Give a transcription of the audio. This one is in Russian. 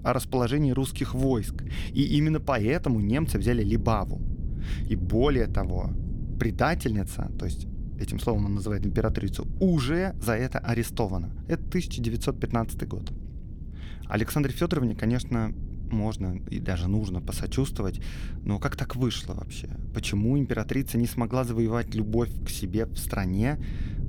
о расположении русских войск. И именно поэтому немцы взяли Либаву. И более того, предательница, то есть этим словом она называет императрицу, уже за это арестована. Это 1915 год. Александре Федоровне, конечно, можно и даже нужно посочувствовать, но как так вышло вообще? Почему императрица не смогла завоевать любовь к себе в стране,